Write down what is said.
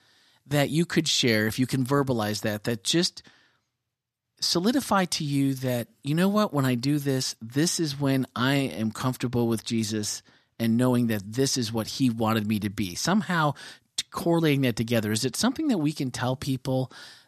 that you could share if you can verbalize that, that just solidify to you that you know what when I do this, this is when I am comfortable with Jesus and knowing that this is what He wanted me to be. Somehow to correlating that together is it something that we can tell people